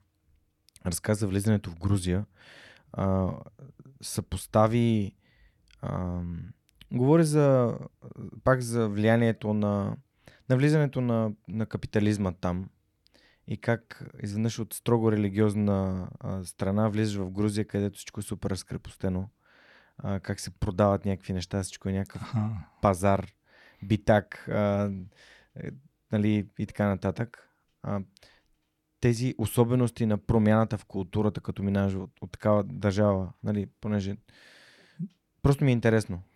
разказа влизането в Грузия, а, съпостави. А, говори за. пак за влиянието на. на влизането на, на капитализма там. И как изведнъж от строго религиозна а, страна, влизаш в Грузия, където е всичко е супер А, как се продават някакви неща, всичко е някакъв ага. пазар, битак а, е, нали, и така нататък. А, тези особености на промяната в културата, като минаш от, от такава държава, нали, понеже просто ми е интересно.